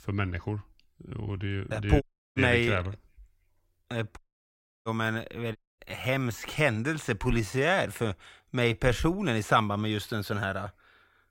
för människor. Och det det, det är påminner mig. Det det kräver. Det påminner om en väldigt hemsk händelse, polisiär, för mig personen i samband med just en sån här...